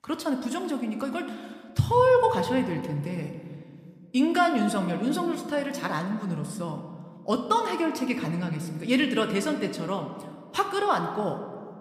그렇잖아요 부정적이니까 이걸 털고 가셔야 될 텐데 인간 윤석열 윤석열 스타일을 잘 아는 분으로서 어떤 해결책이 가능하겠습니까? 예를 들어 대선 때처럼 확 끌어안고